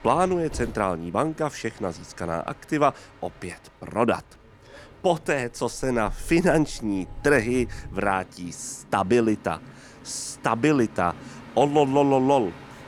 plánuje centrální banka všechna získaná aktiva opět prodat. Poté, co se na finanční trhy vrátí stabilita. Stabilita. Ololololol.